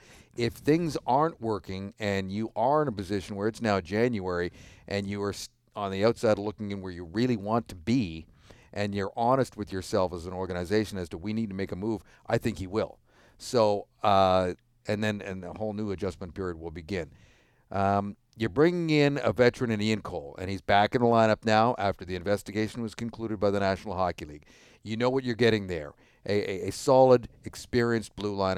if things aren't working and you are in a position where it's now January and you are st- on the outside looking in where you really want to be. And you're honest with yourself as an organization as to we need to make a move. I think he will. So, uh, and then and a whole new adjustment period will begin. Um, you're bringing in a veteran in Ian Cole, and he's back in the lineup now after the investigation was concluded by the National Hockey League. You know what you're getting there: a a, a solid, experienced blue